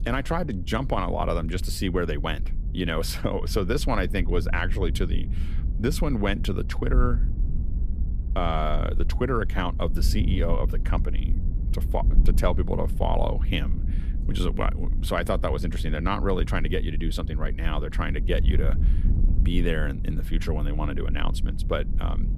and I tried to jump on a lot of them just to see where they went. you know so so this one I think was actually to the this one went to the Twitter uh the Twitter account of the CEO of the company to fo- to tell people to follow him. Which is what, so I thought that was interesting. They're not really trying to get you to do something right now. They're trying to get you to be there in, in the future when they want to do announcements. But um